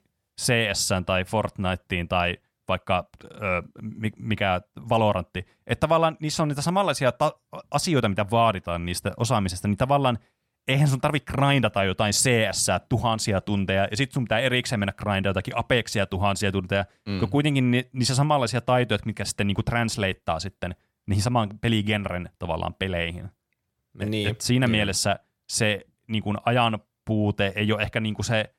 cs tai Fortniteen tai vaikka ö, mikä Valorantti. Että tavallaan niissä on niitä samanlaisia ta- asioita, mitä vaaditaan niistä osaamisesta. Niin tavallaan eihän sun tarvitse grindata jotain cs tuhansia tunteja, ja sitten sun pitää erikseen mennä grindata jotakin Apexia tuhansia tunteja. Kun mm. kuitenkin niissä samanlaisia taitoja, mikä sitten niinku sitten niihin samaan peligenren tavallaan peleihin. Niin. Et siinä niin. mielessä se niin kuin, ajan puute ei ole ehkä niin kuin, se